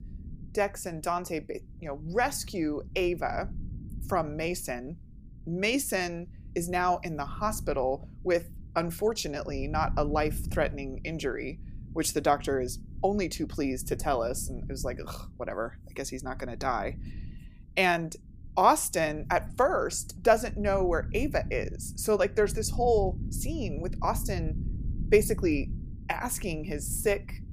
Dex and Dante you know rescue Ava from Mason Mason is now in the hospital with unfortunately not a life-threatening injury which the doctor is only too pleased to tell us and it was like Ugh, whatever i guess he's not going to die and Austin at first doesn't know where Ava is. So, like, there's this whole scene with Austin basically asking his sick,